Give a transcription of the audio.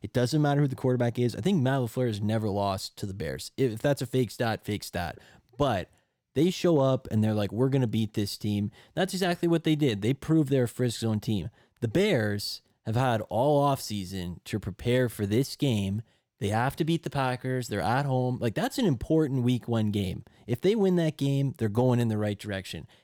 it doesn't matter who the quarterback is. I think Matt Lafleur has never lost to the Bears. If that's a fake stat, fake stat. But they show up, and they're like, "We're going to beat this team." That's exactly what they did. They proved they're a frisk zone team. The Bears have had all off season to prepare for this game. They have to beat the Packers. They're at home. Like that's an important Week One game. If they win that game, they're going in the right direction.